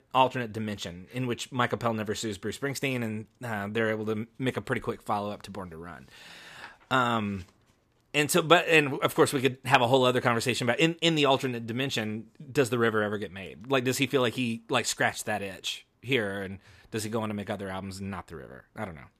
alternate dimension in which Michael Pell never sues Bruce Springsteen, and uh, they're able to make a pretty quick follow up to Born to Run. Um, and so, but and of course we could have a whole other conversation about in in the alternate dimension, does the river ever get made? Like, does he feel like he like scratched that itch here, and does he go on to make other albums and not the river? I don't know.